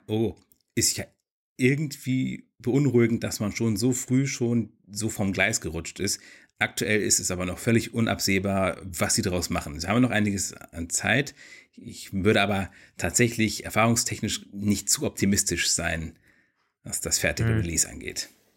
Oh, ist ja irgendwie beunruhigend, dass man schon so früh schon so vom Gleis gerutscht ist. Aktuell ist es aber noch völlig unabsehbar, was sie daraus machen. Sie haben noch einiges an Zeit. Ich würde aber tatsächlich erfahrungstechnisch nicht zu optimistisch sein, was das fertige Release mhm. angeht.